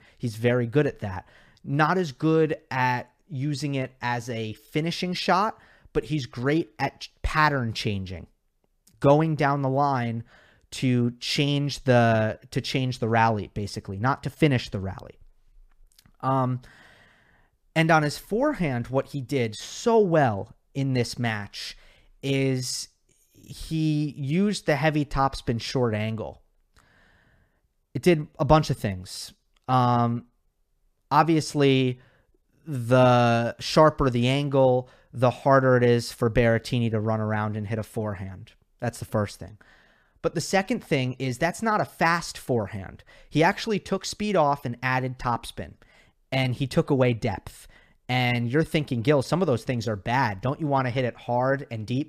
He's very good at that. Not as good at using it as a finishing shot, but he's great at pattern changing. Going down the line to change the to change the rally basically not to finish the rally um and on his forehand what he did so well in this match is he used the heavy topspin short angle it did a bunch of things um obviously the sharper the angle the harder it is for Berrettini to run around and hit a forehand that's the first thing but the second thing is that's not a fast forehand. He actually took speed off and added topspin, and he took away depth. And you're thinking, Gil, some of those things are bad. Don't you want to hit it hard and deep?